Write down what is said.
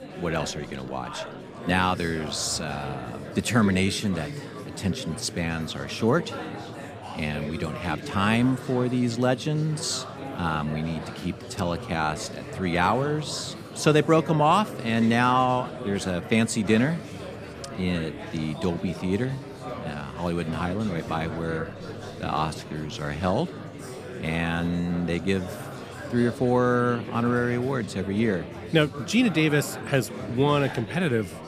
what else are you going to watch? now there's uh, determination that attention spans are short and we don't have time for these legends um, we need to keep the telecast at three hours so they broke them off and now there's a fancy dinner at the dolby theater uh, hollywood and highland right by where the oscars are held and they give three or four honorary awards every year now, Gina Davis has won a competitive